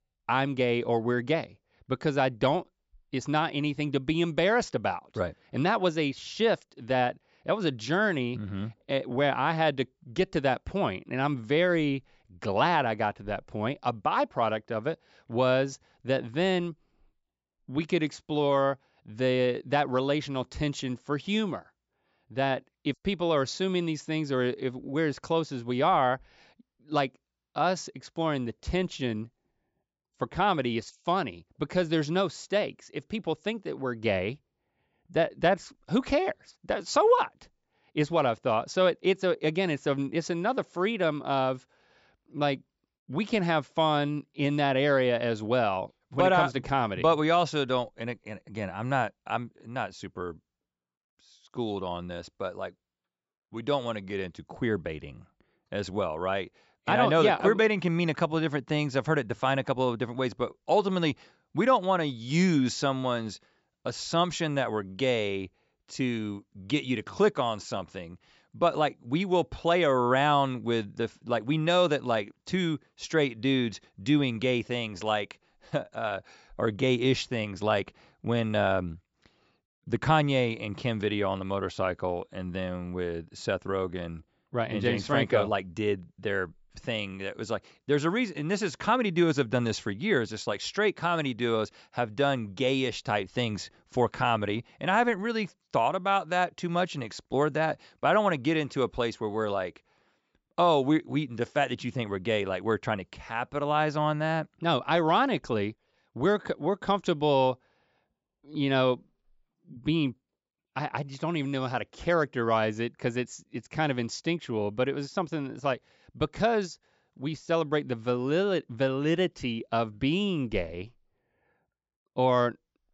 I'm gay or we're gay because I don't, it's not anything to be embarrassed about. Right. And that was a shift that, that was a journey mm-hmm. at, where I had to get to that point. And I'm very glad I got to that point. A byproduct of it was that then we could explore the, that relational tension for humor. That if people are assuming these things, or if we're as close as we are, like us exploring the tension for comedy is funny because there's no stakes. If people think that we're gay, that that's who cares? That so what? Is what I've thought. So it, it's a, again, it's a, it's another freedom of like we can have fun in that area as well when but it comes I, to comedy. But we also don't. And again, I'm not I'm not super. Schooled on this, but like, we don't want to get into queer baiting as well, right? And I, don't, I know yeah, that queer I, baiting can mean a couple of different things. I've heard it defined a couple of different ways, but ultimately, we don't want to use someone's assumption that we're gay to get you to click on something. But like, we will play around with the like, we know that like two straight dudes doing gay things, like, uh, or gay ish things, like when, um, the Kanye and Kim video on the motorcycle, and then with Seth Rogen, right, and, and James, James Franco. Franco, like did their thing. That was like, there's a reason, and this is comedy duos have done this for years. It's like straight comedy duos have done gayish type things for comedy, and I haven't really thought about that too much and explored that. But I don't want to get into a place where we're like, oh, we we the fact that you think we're gay, like we're trying to capitalize on that. No, ironically, we're we're comfortable, you know being I, I just don't even know how to characterize it because it's it's kind of instinctual but it was something that's like because we celebrate the valili- validity of being gay or